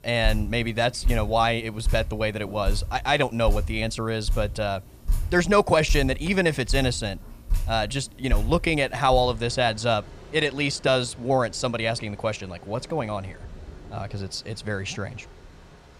and maybe that's you know why it was bet the way that it was i, I don't know what the answer is but uh, there's no question that even if it's innocent uh, just you know looking at how all of this adds up it at least does warrant somebody asking the question like what's going on here because uh, it's it's very strange